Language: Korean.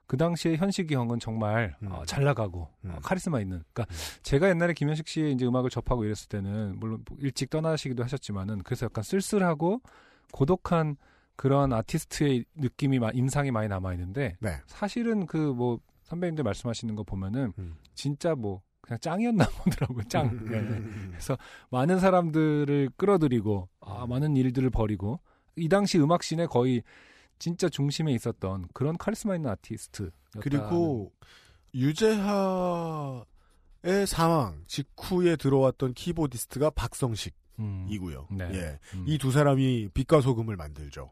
그 당시에 현식이 형은 정말 음. 어, 잘 나가고 음. 어, 카리스마 있는. 그러니까 음. 제가 옛날에 김현식 씨의 이제 음악을 접하고 이랬을 때는 물론 일찍 떠나시기도 하셨지만은 그래서 약간 쓸쓸하고 고독한 그런 아티스트의 느낌이, 인상이 많이 남아있는데 네. 사실은 그뭐 선배님들 말씀하시는 거 보면은 음. 진짜 뭐 그냥 짱이었나 보더라고요, 짱. 그래서 많은 사람들을 끌어들이고, 아, 많은 일들을 버리고, 이 당시 음악신에 거의 진짜 중심에 있었던 그런 카리스마 있는 아티스트. 그리고 유재하의 사망 직후에 들어왔던 키보디스트가 박성식이고요. 음. 네. 예. 음. 이두 사람이 빛과 소금을 만들죠.